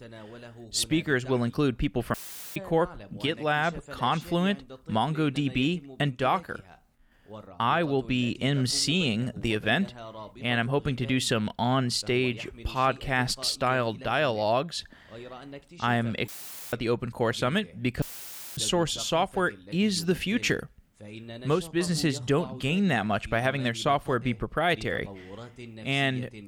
Speakers will include people from HashiCorp, GitLab, Confluent, MongoDB, and Docker. I will be emceeing the event, and I'm hoping to do some on stage podcast style dialogues. I'm excited about the OpenCore Summit because open source software is the future. Most businesses don't gain that much by having their software be proprietary. And